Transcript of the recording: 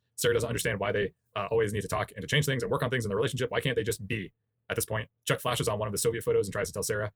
sarah doesn't understand why they uh, always need to talk and to change things and work on things in their relationship why can't they just be at this point chuck flashes on one of the soviet photos and tries to tell sarah